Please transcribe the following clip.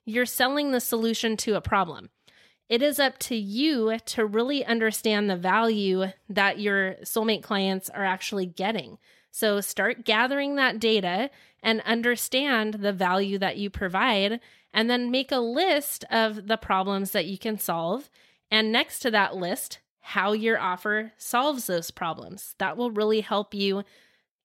you're selling the solution to a problem. It is up to you to really understand the value that your soulmate clients are actually getting. So, start gathering that data and understand the value that you provide, and then make a list of the problems that you can solve. And next to that list, how your offer solves those problems. That will really help you